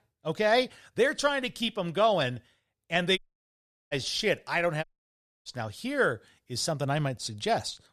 Okay. They're trying to keep them going and they've realized shit, I don't have workforce. Now, here is something I might suggest